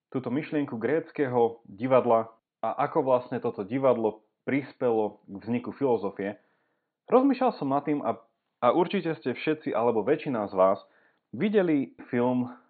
túto myšlienku gréckého divadla, a ako vlastne toto divadlo prispelo k vzniku filozofie, rozmýšľal som nad tým a, a určite ste všetci alebo väčšina z vás videli film